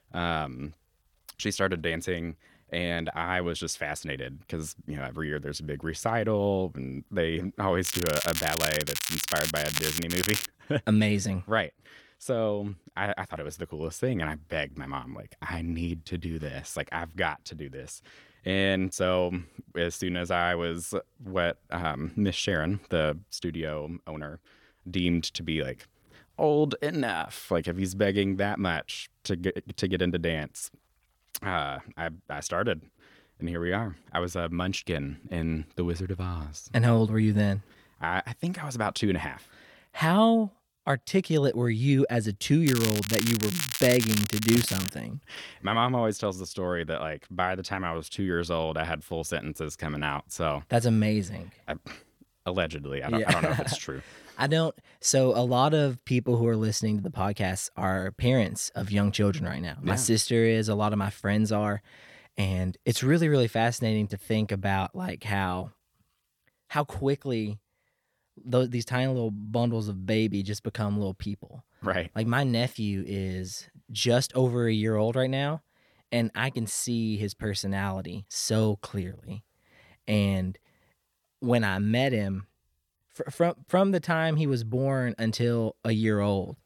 um. She started dancing, and I was just fascinated because you know every year there's a big recital, and they always do a, a ballet that's inspired by a Disney movie. Amazing, right? So I, I thought it was the coolest thing, and I begged my mom like I need to do this, like I've got to do this. And so as soon as I was what um, Miss Sharon, the studio owner, deemed to be like old enough, like if he's begging that much to get, to get into dance uh i i started and here we are i was a munchkin in the wizard of oz and how old were you then i, I think i was about two and a half how articulate were you as a two-year-old that you were begging to do something my mom always tells the story that like by the time i was two years old i had full sentences coming out so that's amazing I, allegedly I don't, yeah. I don't know if it's true i don't so a lot of people who are listening to the podcast are parents of young children right now yeah. my sister is a lot of my friends are and it's really really fascinating to think about like how how quickly those, these tiny little bundles of baby just become little people right like my nephew is just over a year old right now and i can see his personality so clearly and when i met him from the time he was born until a year old,